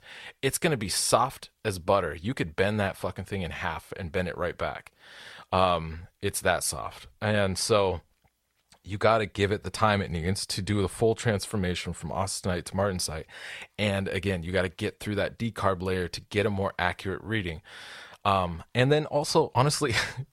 It's going to be soft as butter. You could bend that fucking thing in half and bend it right back. Um, it's that soft. And so you gotta give it the time it needs to do the full transformation from austenite to martensite, and again, you gotta get through that decarb layer to get a more accurate reading. Um, and then also, honestly,